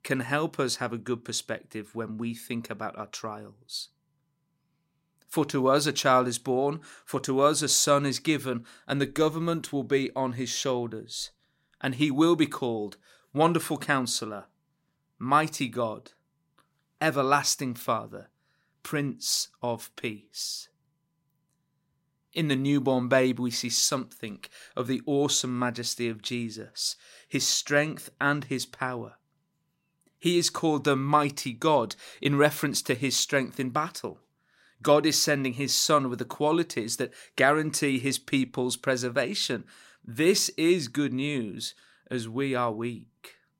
can help us have a good perspective when we think about our trials. For to us a child is born, for to us a son is given, and the government will be on his shoulders. And he will be called Wonderful Counselor, Mighty God, Everlasting Father, Prince of Peace. In the newborn babe, we see something of the awesome majesty of Jesus, his strength and his power. He is called the Mighty God in reference to his strength in battle. God is sending his son with the qualities that guarantee his people's preservation. This is good news, as we are weak.